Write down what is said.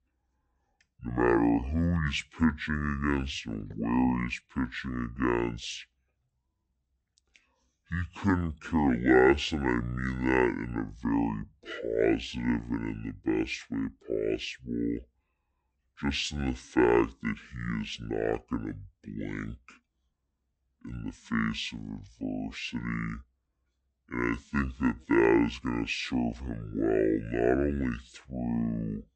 no matter who he's pitching against and where he's pitching against. He couldn't care less. And I mean that in a very positive and in the best way possible, just in the fact that he is not going to blink in the face of adversity and i think that that is going to serve him well not only through